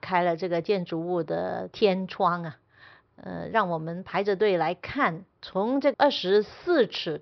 开了这个建筑物的天窗啊。呃，让我们排着队来看，从这二十四尺